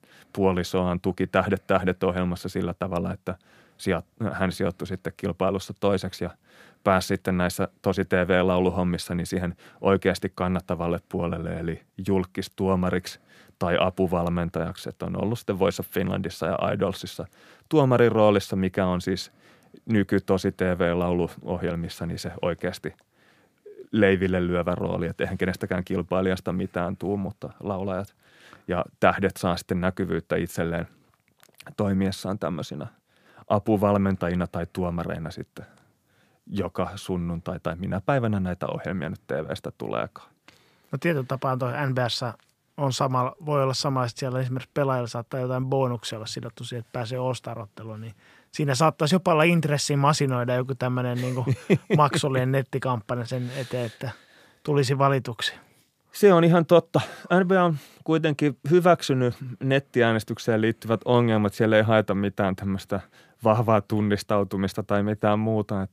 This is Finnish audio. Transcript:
Puolisoaan tuki tähdet tähdet ohjelmassa sillä tavalla, että hän sijoittui sitten kilpailussa toiseksi ja pääs sitten näissä tosi TV-lauluhommissa niin siihen oikeasti kannattavalle puolelle, eli julkistuomariksi tai apuvalmentajaksi, että on ollut sitten voissa Finlandissa ja Idolsissa tuomarin roolissa, mikä on siis nyky tosi TV-lauluohjelmissa, niin se oikeasti leiville lyövä rooli, että eihän kenestäkään kilpailijasta mitään tuu, mutta laulajat ja tähdet saa sitten näkyvyyttä itselleen toimiessaan tämmöisinä apuvalmentajina tai tuomareina sitten joka sunnuntai tai minä päivänä näitä ohjelmia nyt TV-stä tuleekaan. No tietyn tapaan toi NBS on sama, voi olla sama, että siellä esimerkiksi pelaajilla saattaa jotain bonuksia olla sidottu siihen, että pääsee ostarotteluun, niin siinä saattaisi jopa olla intressi masinoida joku tämmöinen niin maksullinen nettikampanja sen eteen, että tulisi valituksi. Se on ihan totta. NBA on kuitenkin hyväksynyt nettiäänestykseen liittyvät ongelmat. Siellä ei haeta mitään tämmöistä vahvaa tunnistautumista tai mitään muuta.